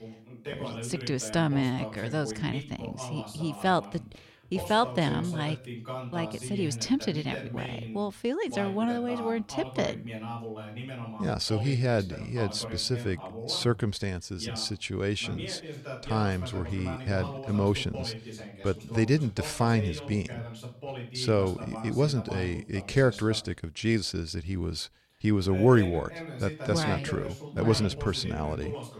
Or sick to his stomach, or those kind of things he, he felt that he felt them like like it said he was tempted in every way. Well, feelings are one of the ways we're tempted. Yeah, so he had he had specific circumstances and situations, times where he had emotions, but they didn't define his being. So it wasn't a a characteristic of Jesus that he was he was a worry wart. That that's right. not true. That right. wasn't his personality.